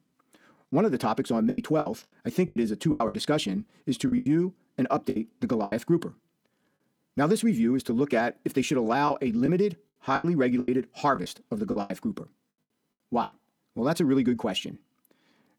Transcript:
One of the topics on May 12th, I think it is a two hour discussion, is to review and update the Goliath grouper. Now, this review is to look at if they should allow a limited Highly regulated harvest of the Goliath grouper? Why? Well, that's a really good question.